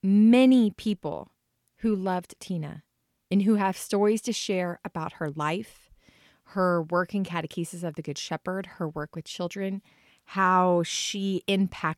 many people who loved Tina. And who have stories to share about her life, her work in Catechesis of the Good Shepherd, her work with children, how she